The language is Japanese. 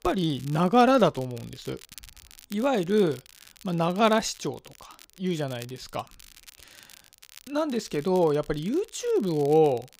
ぱりながらだと思うんです。いわゆるながら視聴とか言うじゃないですか。なんですけど、やっぱり YouTube を